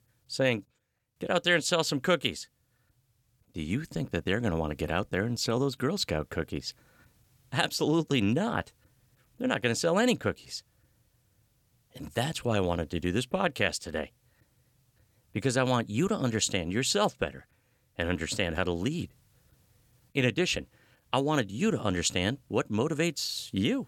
saying, Get out there and sell some cookies. Do you think that they're going to want to get out there and sell those Girl Scout cookies? Absolutely not. They're not going to sell any cookies. And that's why I wanted to do this podcast today, because I want you to understand yourself better and understand how to lead. In addition, I wanted you to understand what motivates you.